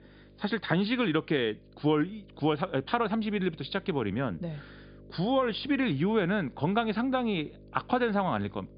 사실 단식을 이렇게 9월 9월 8월 31일부터 시작해 버리면. 네. 9월 11일 이후에는 건강이 상당히 악화된 상황일